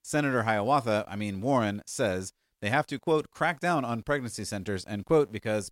Senator Hiawatha, I mean Warren, says they have to quote, crack down on pregnancy centers, and quote, because